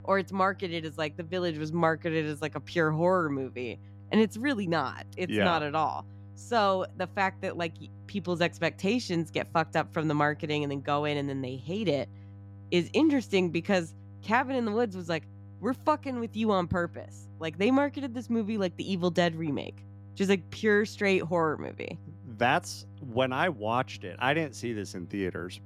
Or it's marketed as like the village was marketed as like a pure horror movie. And it's really not. It's yeah. not at all. So the fact that like people's expectations get fucked up from the marketing and then go in and then they hate it is interesting because Cabin in the Woods was like, we're fucking with you on purpose. Like they marketed this movie like the Evil Dead remake, just like pure straight horror movie. That's when I watched it. I didn't see this in theaters,